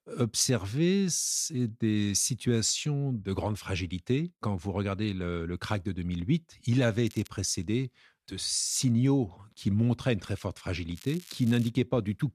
observer, c'est des situations de grande fragilité. Quand vous regardez le, le crack de 2008, il avait été précédé. De signaux qui montraient une très forte fragilité, qui n'indiquaient pas du tout